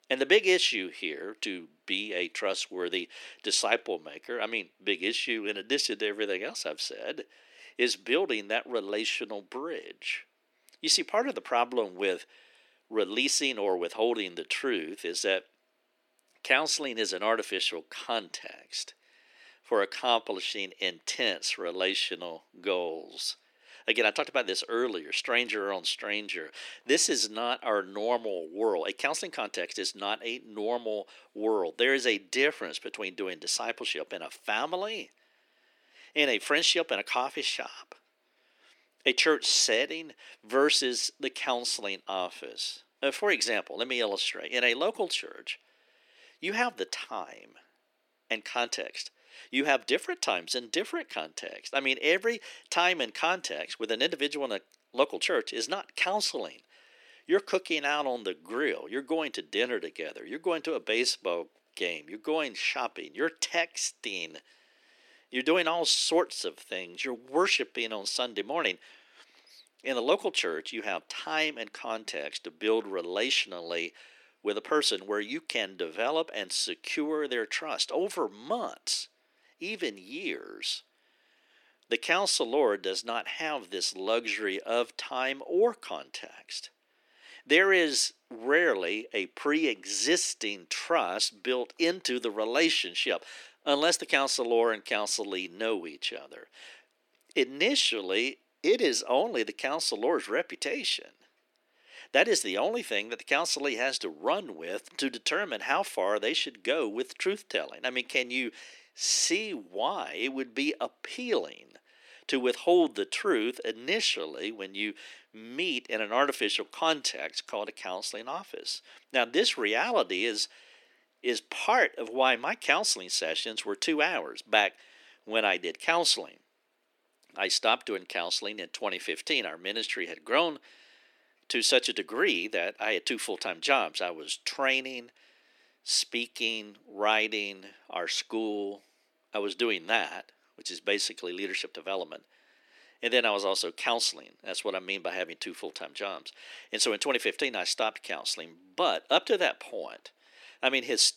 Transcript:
And the big issue here to be a trustworthy disciple maker, I mean, big issue in addition to everything else I've said, is building that relational bridge. You see, part of the problem with releasing or withholding the truth is that counseling is an artificial context. For accomplishing intense relational goals. Again, I talked about this earlier stranger on stranger. This is not our normal world. A counseling context is not a normal world. There is a difference between doing discipleship in a family, in a friendship, in a coffee shop, a church setting, versus the counseling office. Now, for example, let me illustrate in a local church, you have the time and context. You have different times in different contexts. I mean, every time and context with an individual in a local church is not counseling. You're cooking out on the grill. You're going to dinner together. You're going to a baseball game. You're going shopping. You're texting. You're doing all sorts of things. You're worshiping on Sunday morning. In the local church, you have time and context to build relationally with a person where you can develop and secure their trust over months. Even years, the counselor does not have this luxury of time or context. There is rarely a pre existing trust built into the relationship unless the counselor and counselor know each other. Initially, it is only the counselor's reputation. That is the only thing that the counselor has to run with to determine how far they should go with truth telling. I mean, can you? See why it would be appealing to withhold the truth initially when you meet in an artificial context called a counseling office. Now, this reality is, is part of why my counseling sessions were two hours back when I did counseling. I stopped doing counseling in 2015. Our ministry had grown to such a degree that I had two full time jobs I was training, speaking, writing, our school. I was doing that, which is basically leadership development. And then I was also counseling. That's what I mean by having two full time jobs. And so in 2015, I stopped counseling. But up to that point, I mean,